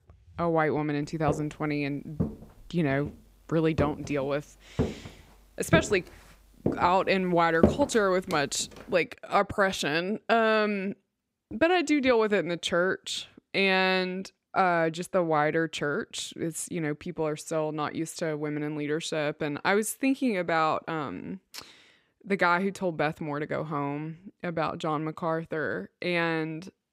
a white woman in two thousand twenty and you know, really don't deal with especially out in wider culture with much like oppression. Um, but I do deal with it in the church and uh just the wider church. It's, you know, people are still not used to women in leadership. And I was thinking about um the guy who told Beth Moore to go home about John MacArthur. And